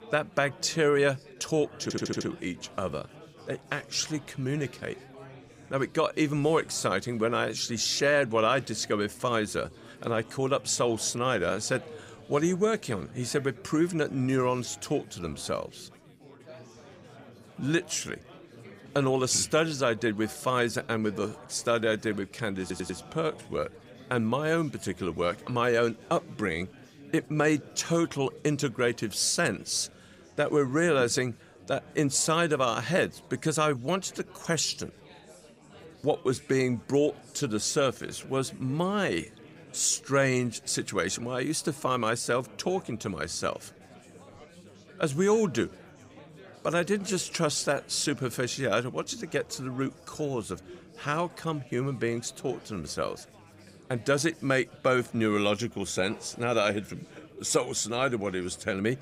that bacteria talk to each other, they actually communicate. Now it got even more exciting when I actually shared what I discovered with Pfizer and I called up Sol Snyder. I said, what are you working on he said we've proven that neurons talk to themselves literally and all the studies i did with pfizer and with the study i did with candice perks work and my own particular work my own upbringing it made total integrative sense that we're realizing that inside of our heads because i wanted to question what was being brought to the surface was my Strange situation where I used to find myself talking to myself, as we all do. But I didn't just trust that superficiality. I wanted to get to the root cause of how come human beings talk to themselves? And does it make both neurological sense, now that I had from Sol Snyder what he was telling me?